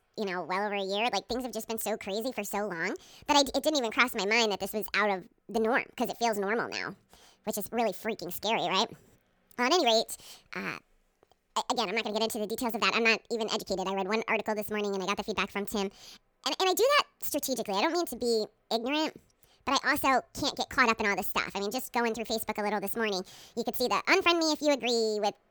You know, well over a year. Like things have just been so crazy for so long that I it didn't even cross my mind that this was out of the norm because it feels normal now, which is really freaking scary, right? Well, at any rate, uh, I, again, I am not going to get into the details of that. I am not even educated. I read one article this morning and I got the feedback from Tim, and and I do that strategically. I don't mean to be ignorant but i also can't get caught up in all this stuff i mean just going through facebook a little this morning you could see the unfriend me if you agree with